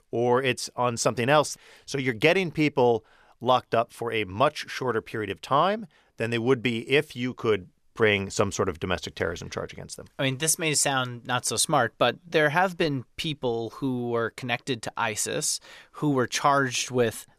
or it's on something else so you're getting people locked up for a much shorter period of time than they would be if you could bring some sort of domestic terrorism charge against them i mean this may sound not so smart but there have been people who were connected to isis who were charged with